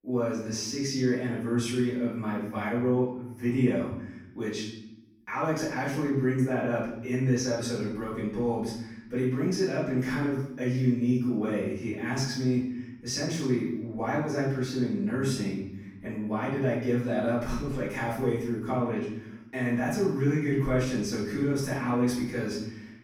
was the six year anniversary of my viral video, which Alex actually brings that up in this episode of Broken Bulbs, but he brings it up in kind of a unique way. He asks me essentially, why was I pursuing nursing and why did I give that up like halfway through college? And that's a really good question. So kudos to Alex because